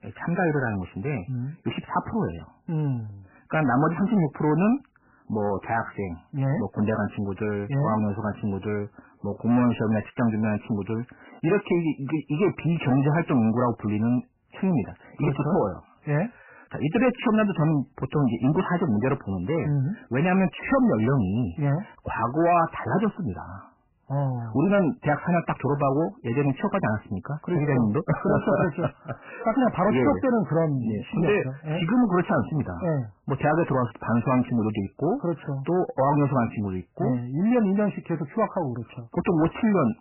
참가율이라는 것인데 64%예요. 음. 그러니까 나머지 36%는 뭐 대학생, 예. 뭐 군대 간 친구들, 예. 고학 연수 간 친구들, 뭐 공무원 시험이나 직장 준비하는 친구들 이렇게 이게 비경제 활동 인구라고 불리는 층입니다. 이게 그렇죠. 두터워요. 예. 자 이들의 취업난도 저는 보통 이제 인구 사회적 문제로 보는데 음. 왜냐하면 취업 연령이 예. 과거와 달라졌습니다. 어... 우리는 대학 4년 딱 졸업하고 예전에 취업하지 않았습니까? 최기자님도 그렇죠. 그렇죠. 그렇죠. 딱 그냥 바로 예, 취업되는 그런 예. 시기였죠. 그런데 예? 지금은 그렇지 않습니다. 예. 뭐 대학에 들어와서 반수하는 친구들도 있고, 그렇죠. 또 어학연수 가는 친구도 있고, 예. 1년 2년씩 계속 휴학하고 그렇죠. 보통 5~7년,